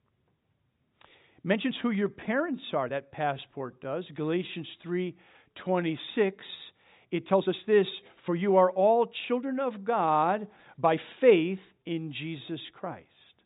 mentions who your parents are that passport does. galatians 3.26, it tells us this, for you are all children of god by faith in jesus christ.